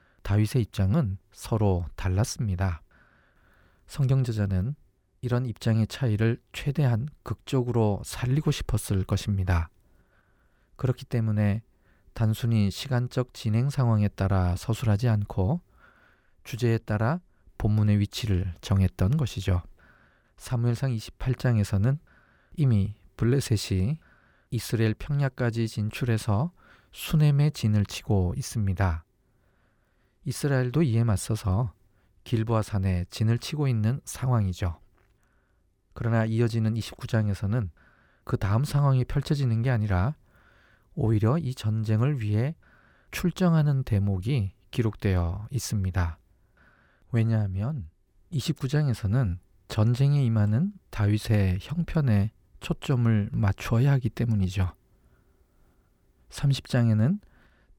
다윗의 입장은 서로 달랐습니다. 성경 저자는 이런 입장의 차이를 최대한 극적으로 살리고 싶었을 것입니다. 그렇기 때문에 단순히 시간적 진행 상황에 따라 서술하지 않고 주제에 따라 본문의 위치를 정했던 것이죠. 사무엘상 28장에서는 이미 블레셋이 이스라엘 평야까지 진출해서 순애메 진을 치고 있습니다 이스라엘도 이에 맞서서 길보아산에 진을 치고 있는 상황이죠 그러나 이어지는 29장에서는 그 다음 상황이 펼쳐지는 게 아니라 오히려 이 전쟁을 위해 출정하는 대목이 기록되어 있습니다 왜냐하면 29장에서는 전쟁에 임하는 다윗의 형편에 초점을 맞춰야 하기 때문이죠 30장에는